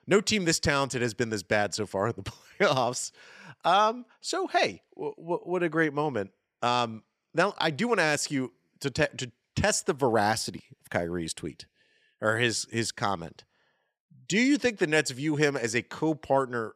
no team this talented has been this bad so far in the playoffs. Um, so, hey, w- w- what a great moment. Um, now, I do want to ask you to, te- to test the veracity of Kyrie's tweet or his, his comment. Do you think the Nets view him as a co partner